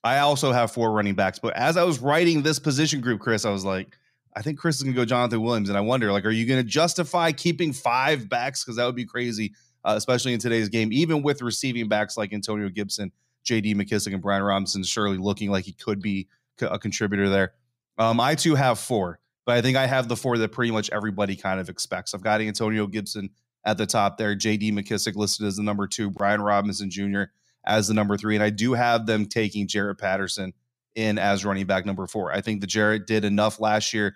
I also have four running backs, but as I was writing this position group, Chris, I was like, I think Chris is gonna go Jonathan Williams. And I wonder like, are you going to justify keeping five backs? Cause that would be crazy. Uh, especially in today's game, even with receiving backs like Antonio Gibson, JD McKissick, and Brian Robinson, surely looking like he could be a contributor there. Um, I too have four. But I think I have the four that pretty much everybody kind of expects. I've got Antonio Gibson at the top there, J.D. McKissick listed as the number two, Brian Robinson Jr. as the number three, and I do have them taking Jarrett Patterson in as running back number four. I think that Jarrett did enough last year